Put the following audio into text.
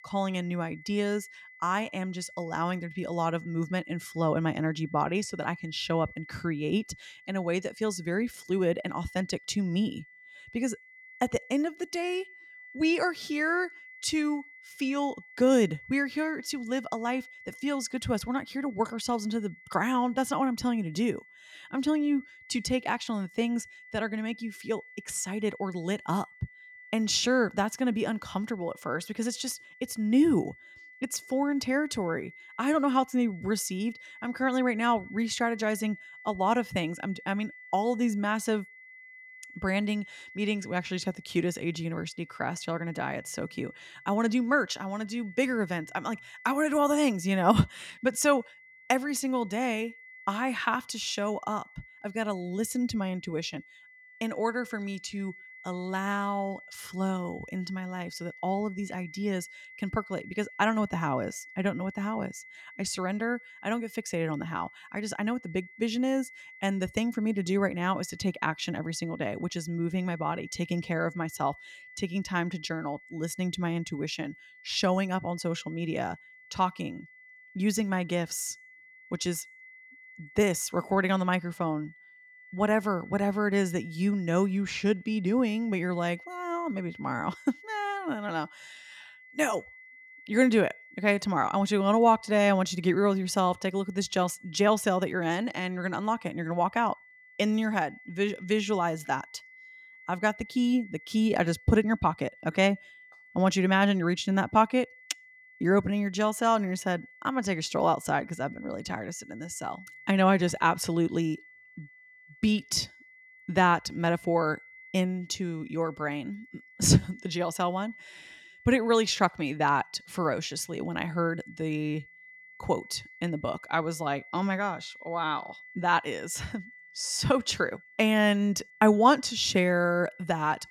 calling in new ideas. I am just allowing there to be a lot of movement and flow in my energy body so that I can show up and create in a way that feels very fluid and authentic to me. Because at the end of the day, we are here to feel good we are here to live a life that feels good to us we're not here to work ourselves into the ground that's not what i'm telling you to do i'm telling you to take action on the things that are going to make you feel excited or lit up and sure that's going to be uncomfortable at first because it's just it's new it's foreign territory i don't know how it's going to be received i'm currently right now re-strategizing a lot of things i'm i mean all of these massive Branding meetings. We actually just got the cutest AG University crest. Y'all are going to die. It's so cute. I want to do merch. I want to do bigger events. I'm like, I want to do all the things, you know? But so every single day, I have to show up. I've got to listen to my intuition in order for me to. Allow flow into my life so that all of these ideas can percolate because I don't know what the how is. I don't know what the how is. I surrender. I don't get fixated on the how. I just, I know what the big vision is. And the thing for me to do right now is to take action every single day, which is moving my body, taking care of myself, taking time to journal, listening to my intuition, showing up on social media, talking, using my gifts, which is this recording on the microphone. Whatever, whatever it is that you know you should be doing, but you're like, well, maybe tomorrow. I, don't, I don't know. No, you're going to do it. Okay, tomorrow. I want you to go on a walk today. I want you to get real with yourself. Take a look at this jail, jail cell that you're in, and you're going to unlock it and you're going to walk out in your head. Vi- visualize that. I've got the key. The key, I just put it in your pocket. Okay. I want you to imagine you're reaching in that pocket. You're opening your jail cell, and you said, I'm going to take a stroll outside because I've been really tired of sitting in this cell. I know I just absolutely. Beat that metaphor into your brain, the GL cell one. But it really struck me that ferociously when I heard the quote in the book. I was like, oh my gosh, wow, that is so true. And I want to share that